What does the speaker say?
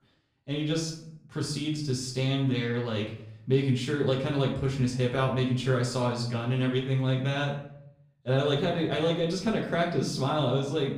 and he just proceeds to stand there like making sure like kind of like pushing his hip out making sure i saw his gun and everything like that and i like had to i like i just kind of cracked a smile i was like